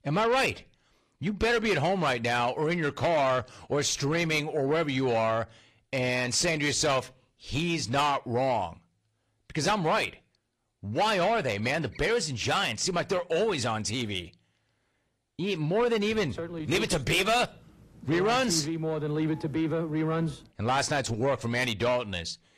Am I right? You better be at home right now or in your car or streaming or wherever you are and saying to yourself, he's not wrong. Because I'm right. Why are they, man? The Bears and Giants seem like they're always on TV. Even more than even. It leave it understand. to Beaver reruns. TV more than leave it to Beaver reruns. And last night's work from Andy Dalton is